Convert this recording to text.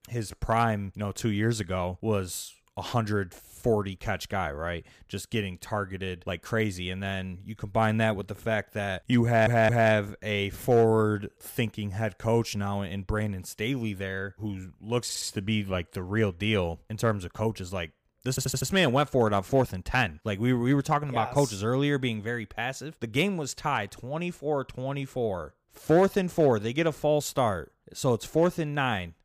his prime, you know, two years ago was. 140 catch guy, right? Just getting targeted like crazy. And then you combine that with the fact that you have a forward thinking head coach now in Brandon Staley there, who looks to be like the real deal in terms of coaches. Like this man went for it on fourth and 10. Like we, we were talking about yes. coaches earlier being very passive. The game was tied 24 24, fourth and four. They get a false start. So it's fourth and nine.